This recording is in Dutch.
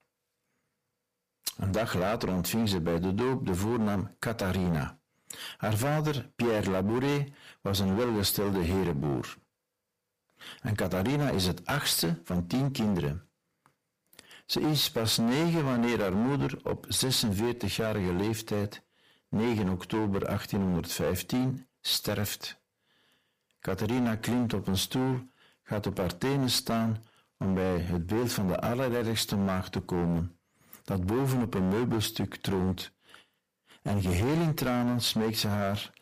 een dag later ontving ze bij de doop de voornaam Katharina. Haar vader, Pierre Labouret, was een welgestelde herenboer. En Katharina is het achtste van tien kinderen. Ze is pas negen wanneer haar moeder op 46-jarige leeftijd, 9 oktober 1815, sterft. Katharina klimt op een stoel, gaat op haar tenen staan om bij het beeld van de allerergste maag te komen. Dat boven op een meubelstuk troont, en geheel in tranen smeekt ze haar,